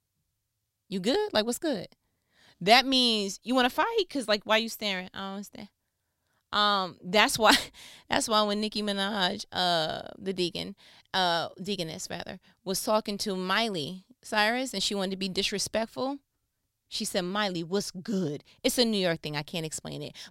You good? Like what's good?" That means you want to fight. Cause like why are you staring? I don't understand um, that's why that's why when Nicki Minaj, uh, the deacon, uh deaconess rather, was talking to Miley Cyrus and she wanted to be disrespectful, she said, Miley, what's good? It's a New York thing. I can't explain it.